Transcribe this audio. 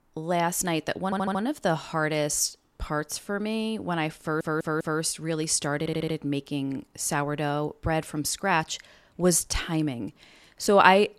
last night that one of the hardest parts for me when I first really started making sourdough bread from scratch was timing. So I,